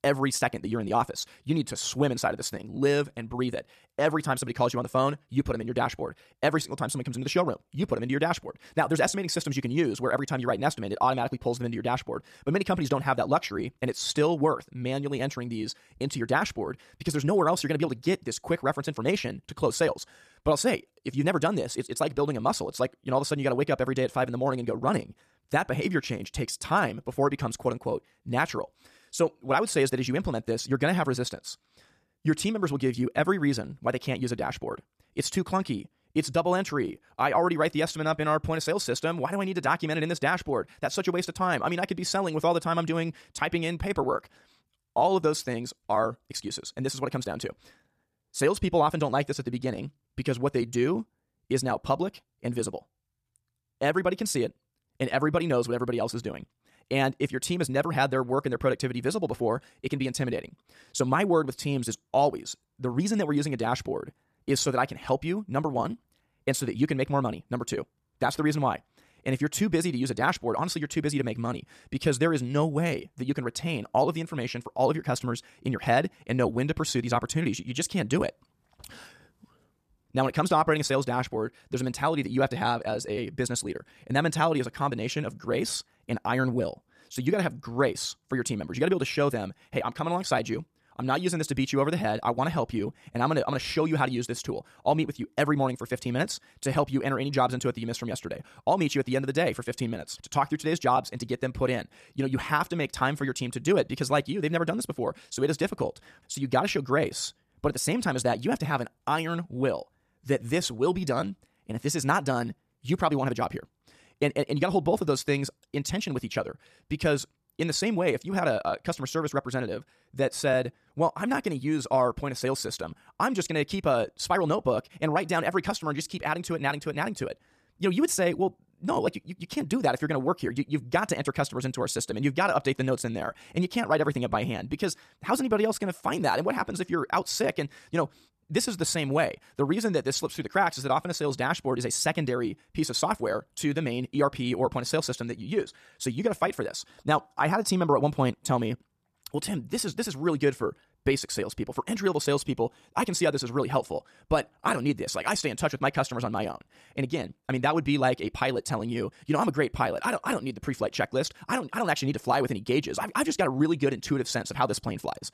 every second that you're in the office. You need to swim inside of this thing, live and breathe it. Every time somebody calls you on the phone, you put them in your dashboard. Every single time someone comes into the showroom, you put them into your dashboard. Now, there's estimating systems you can use where every time you write an estimate, it automatically pulls them into your dashboard. But many companies don't have that luxury, and it's still worth manually entering these into your dashboard because there's nowhere else you're gonna be able to get this quick reference information to close sales. But I'll say, if you've never done this, it's it's like building a muscle. It's like, you know, all of a sudden you gotta wake up every day at five in the morning and go running. That behavior change takes time before it becomes quote unquote natural. So, what I would say is that as you implement this, you're gonna have resistance. Your team members will give you every reason why they can't use a dashboard. It's too clunky, it's double entry. I already write the estimate up in our point of sale system. Why do I need to document it in this dashboard? That's such a waste of time. I mean, I could be selling with all the time I'm doing typing in paperwork. All of those things are excuses. And this is what it comes down to. Salespeople often don't like this at the beginning because what they do is now public and visible. Everybody can see it and everybody knows what everybody else is doing. And if your team has never had their work and their productivity visible before, it can be intimidating. So, my word with teams is always the reason that we're using a dashboard. Is so that I can help you, number one, and so that you can make more money, number two. That's the reason why. And if you're too busy to use a dashboard, honestly, you're too busy to make money because there is no way that you can retain all of the information for all of your customers in your head and know when to pursue these opportunities. You just can't do it now when it comes to operating a sales dashboard there's a mentality that you have to have as a business leader and that mentality is a combination of grace and iron will so you got to have grace for your team members you got to be able to show them hey i'm coming alongside you i'm not using this to beat you over the head i want to help you and i'm going to i'm going to show you how to use this tool i'll meet with you every morning for 15 minutes to help you enter any jobs into it that you missed from yesterday. I'll meet you at the end of the day for 15 minutes to talk through today's jobs and to get them put in. You know, you have to make time for your team to do it because like you, they've never done this before, so it is difficult. So you got to show grace, but at the same time as that, you have to have an iron will that this will be done, and if this is not done, you probably won't have a job here. And and, and you got to hold both of those things Intention with each other, because in the same way, if you had a, a customer service representative that said, "Well, I'm not going to use our point of sale system. I'm just going to keep a spiral notebook and write down every customer and just keep adding to it and adding to it and adding to it," you know, you would say, "Well, no, like you you, you can't do that if you're going to work here. You, you've got to enter customers into our system and you've got to update the notes in there, and you can't write everything up by hand because." How's anybody else gonna find that? And what happens if you're out sick? And you know, this is the same way. The reason that this slips through the cracks is that often a sales dashboard is a secondary piece of software to the main ERP or point of sale system that you use. So you gotta fight for this. Now, I had a team member at one point tell me, Well, Tim, this is this is really good for basic salespeople. For entry-level salespeople, I can see how this is really helpful, but I don't need this. Like I stay in touch with my customers on my own. And again, I mean, that would be like a pilot telling you, you know, I'm a great pilot. I don't, I don't need the pre-flight checklist. I don't, I don't actually need to fly with any gauges. I've, i just got a really good intuitive sense of how this plane flies.